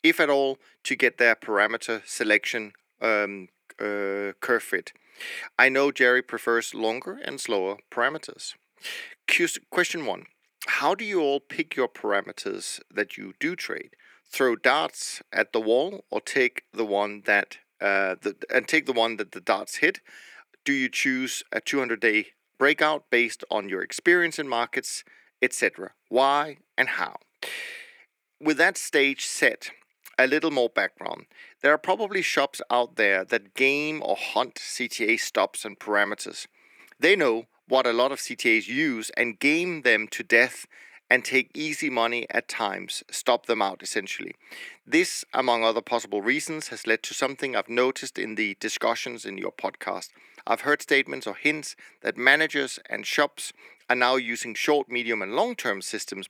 if at all, to get their parameter selection. Um, uh, curve fit. I know Jerry prefers longer and slower parameters. Q- question one: How do you all pick your parameters that you do trade? Throw darts at the wall or take the one that uh, the and take the one that the darts hit? Do you choose a 200-day breakout based on your experience in markets, etc.? Why and how? With that stage set. A little more background. There are probably shops out there that game or hunt CTA stops and parameters. They know what a lot of CTAs use and game them to death and take easy money at times, stop them out essentially. This, among other possible reasons, has led to something I've noticed in the discussions in your podcast. I've heard statements or hints that managers and shops are now using short, medium, and long term systems